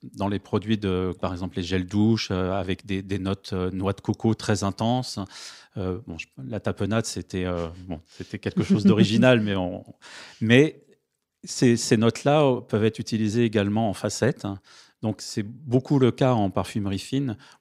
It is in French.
dans les produits de, par exemple, les gels douche avec des, des notes noix de coco très intenses. Euh, bon, la tapenade, c'était, euh, bon, c'était quelque chose d'original, mais on... mais ces, ces notes-là peuvent être utilisées également en facettes. Donc, c'est beaucoup le cas en parfumerie fine,